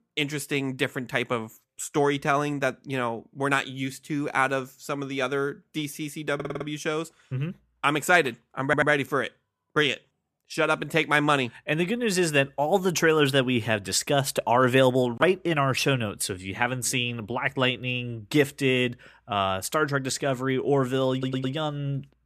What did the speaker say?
interesting, different type of storytelling that you know we're not used to out of some of the other DCCW shows. Mm-hmm. I'm excited. I'm ready for it. Bring it. Shut up and take my money. And the good news is that all the trailers that we have discussed are available right in our show notes. So if you haven't seen Black Lightning, Gifted, uh, Star Trek Discovery, Orville, Young